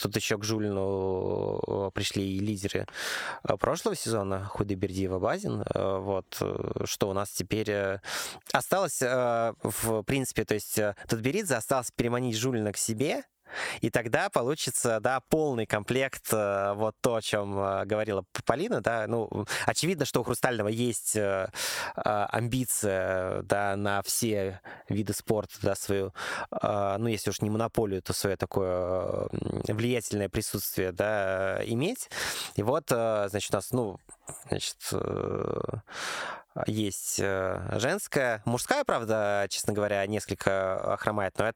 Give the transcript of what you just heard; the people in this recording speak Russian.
Тут еще к Жулину пришли и лидеры прошлого сезона, Худыбердиева Базин. Вот, что у нас теперь осталось, в принципе, то есть Тутберидзе осталось переманить Жулина к себе. И тогда получится, да, полный комплект вот то, о чем говорила Полина, да. Ну, очевидно, что у Хрустального есть амбиция, да, на все виды спорта, да, свою, ну, если уж не монополию, то свое такое влиятельное присутствие, да, иметь. И вот, значит, у нас, ну, значит, есть женская, мужская, правда, честно говоря, несколько охромает, но